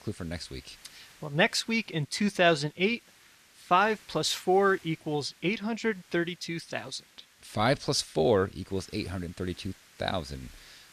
clue for next week? Well, next week in 2008, five plus four equals 832,000. Five plus four equals 832,000 thousand